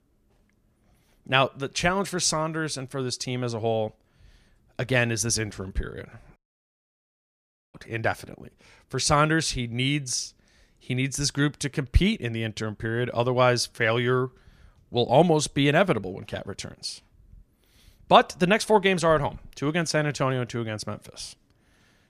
now the challenge for saunders and for this team as a whole again is this interim period out indefinitely for saunders he needs he needs this group to compete in the interim period otherwise failure will almost be inevitable when cat returns but the next four games are at home two against San Antonio and two against Memphis.